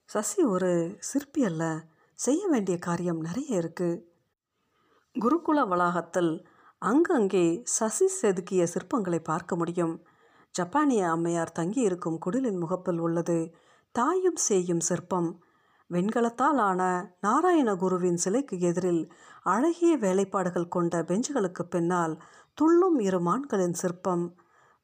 சசி ஒரு சிற்பி அல்ல செய்ய வேண்டிய காரியம் நிறைய இருக்கு குருகுல வளாகத்தில் அங்கங்கே சசி செதுக்கிய சிற்பங்களை பார்க்க முடியும் ஜப்பானிய அம்மையார் தங்கியிருக்கும் குடிலின் முகப்பில் உள்ளது தாயும் செய்யும் சிற்பம் வெண்கலத்தால் ஆன நாராயண குருவின் சிலைக்கு எதிரில் அழகிய வேலைப்பாடுகள் கொண்ட பெஞ்சுகளுக்குப் பின்னால் துள்ளும் இரு மான்களின் சிற்பம்